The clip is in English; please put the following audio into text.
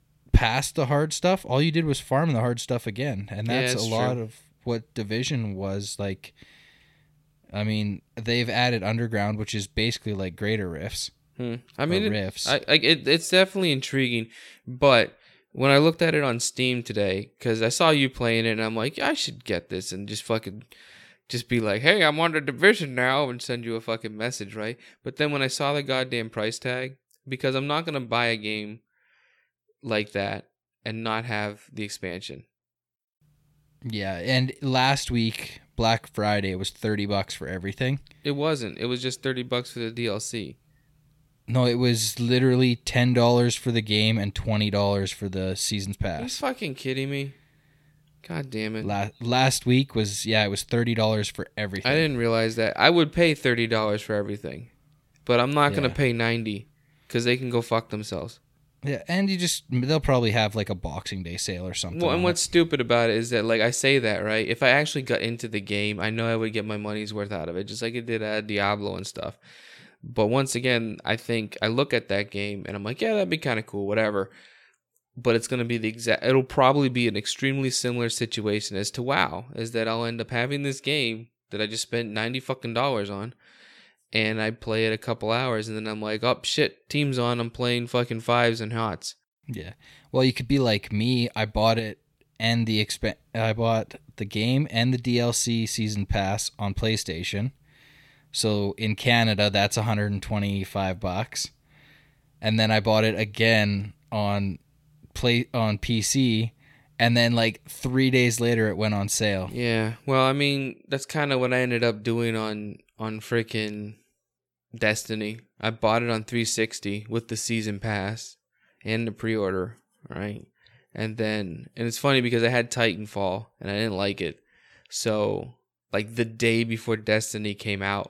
past the hard stuff, all you did was farm the hard stuff again. And that's, yeah, that's a true. lot of what Division was like. I mean, they've added Underground, which is basically like greater riffs. Hmm. I mean, it, riffs. I, I it, it's definitely intriguing. But when I looked at it on Steam today, because I saw you playing it and I'm like, I should get this and just fucking. Just be like, "Hey, I'm on the division now," and send you a fucking message, right? But then when I saw the goddamn price tag, because I'm not gonna buy a game like that and not have the expansion. Yeah, and last week Black Friday it was thirty bucks for everything. It wasn't. It was just thirty bucks for the DLC. No, it was literally ten dollars for the game and twenty dollars for the season's pass. Are you fucking kidding me? God damn it. La- last week was yeah, it was $30 for everything. I didn't realize that I would pay $30 for everything. But I'm not yeah. going to pay 90 cuz they can go fuck themselves. Yeah, and you just they'll probably have like a Boxing Day sale or something. Well, and like, what's stupid about it is that like I say that, right? If I actually got into the game, I know I would get my money's worth out of it just like it did at Diablo and stuff. But once again, I think I look at that game and I'm like, yeah, that'd be kind of cool, whatever. But it's gonna be the exact. It'll probably be an extremely similar situation as to wow, is that I'll end up having this game that I just spent ninety fucking dollars on, and I play it a couple hours, and then I'm like, oh shit, teams on. I'm playing fucking fives and hots. Yeah. Well, you could be like me. I bought it and the exp. I bought the game and the DLC season pass on PlayStation. So in Canada, that's 125 bucks, and then I bought it again on play on PC and then like 3 days later it went on sale. Yeah. Well, I mean, that's kind of what I ended up doing on on freaking Destiny. I bought it on 360 with the season pass and the pre-order, right? And then and it's funny because I had Titanfall and I didn't like it. So, like the day before Destiny came out,